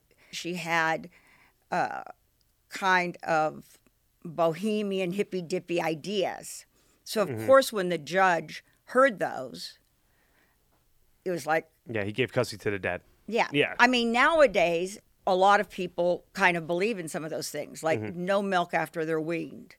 she had uh, kind of bohemian hippy dippy ideas. So, of mm-hmm. course, when the judge heard those, it was like... Yeah, he gave custody to the dead. Yeah. Yeah. I mean, nowadays, a lot of people kind of believe in some of those things, like mm-hmm. no milk after they're weaned.